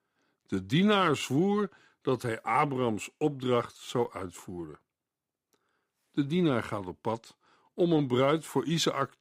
De dienaar zwoer dat hij Abraham's opdracht zou uitvoeren. De dienaar gaat op pad om een bruid voor Isaac